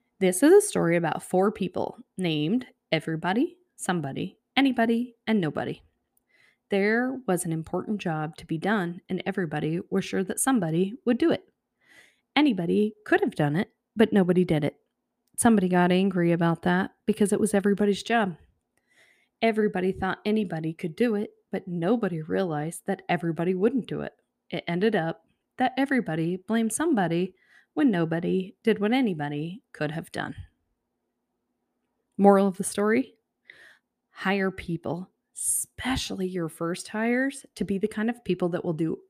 This is a story about four people named everybody, somebody, Anybody and nobody. There was an important job to be done, and everybody was sure that somebody would do it. Anybody could have done it, but nobody did it. Somebody got angry about that because it was everybody's job. Everybody thought anybody could do it, but nobody realized that everybody wouldn't do it. It ended up that everybody blamed somebody when nobody did what anybody could have done. Moral of the story? Hire people, especially your first hires, to be the kind of people that will do